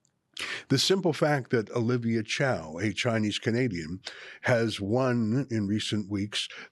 The simple fact that Olivia Chow, a Chinese Canadian, has won in recent weeks